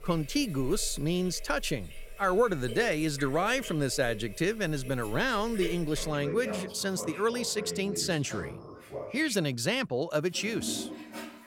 contigus means touching. Our word of the day is derived from this adjective and has been around the English language since the early 16th century. Here's an example of its use.